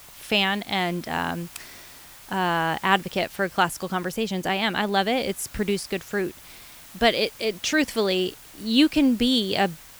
fan and um, uh, advocate for classical conversations. I am—I love it. It's produced good fruit. But it—it it, truthfully, you can be a